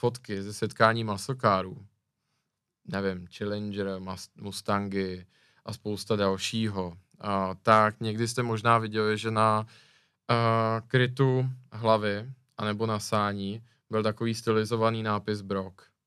ze setkání masokáru, nevím, Challenger, Mustangy a spousta dalšího, Uh, tak někdy jste možná viděli, že na uh, krytu hlavy anebo na sání byl takový stylizovaný nápis Brock.